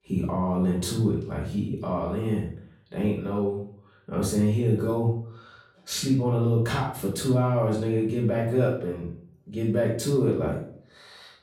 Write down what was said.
he all into it, like he all in. they ain't no, you know what I'm saying? He'll go sleep on a little cot for two hours, nigga get back up and get back to it. Like